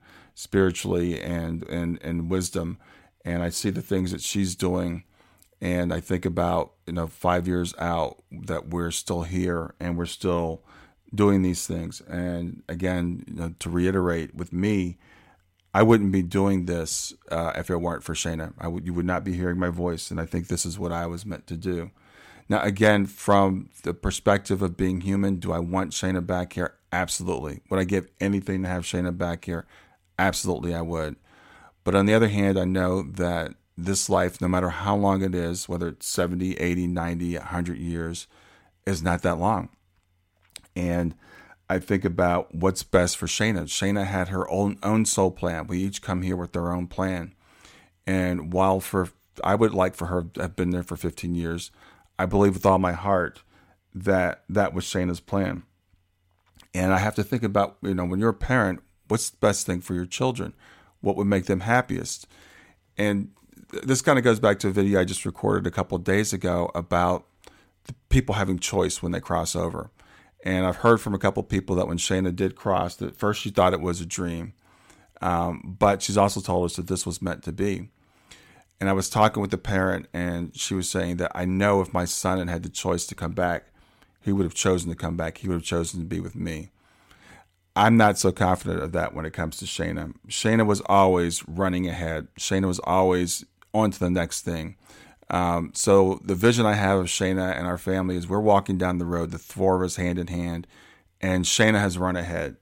spiritually and in and, and wisdom. And I see the things that she's doing and I think about you know five years out that we're still here and we're still doing these things. And again, you know, to reiterate, with me, I wouldn't be doing this uh, if it weren't for Shayna. W- you would not be hearing my voice. And I think this is what I was meant to do. Now, again, from the perspective of being human, do I want Shayna back here? Absolutely. Would I give anything to have Shayna back here? Absolutely, I would. But on the other hand, I know that. This life, no matter how long it is, whether it's 70, 80, 90, 100 years, is not that long. And I think about what's best for Shana. Shana had her own own soul plan. We each come here with our own plan. And while for I would like for her to have been there for 15 years, I believe with all my heart that that was Shana's plan. And I have to think about, you know, when you're a parent, what's the best thing for your children? What would make them happiest? And this kind of goes back to a video i just recorded a couple of days ago about the people having choice when they cross over. and i've heard from a couple of people that when Shayna did cross, that at first she thought it was a dream. Um, but she's also told us that this was meant to be. and i was talking with the parent, and she was saying that i know if my son had had the choice to come back, he would have chosen to come back. he would have chosen to be with me. i'm not so confident of that when it comes to shana. Shayna was always running ahead. Shayna was always, on to the next thing. Um, so the vision I have of Shayna and our family is we're walking down the road, the four of us hand in hand, and Shayna has run ahead,